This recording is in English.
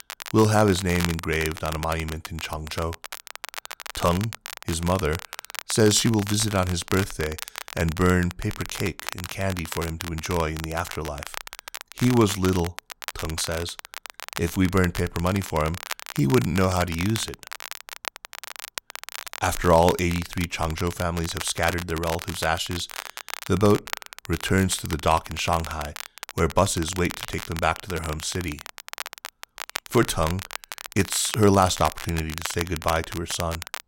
will have his name engraved on a monument in Changzhou. Tung, his mother, Says she will visit on his birthday and burn paper cake and candy for him to enjoy in the afterlife. He was little, Tung says. If we burned paper money for him, he wouldn't know how to use it. After all 83 Changzhou families have scattered their relatives' ashes, the boat returns to the dock in Shanghai, where buses wait to take them back to their home city. For Tung, it's her last opportunity to say goodbye to her son.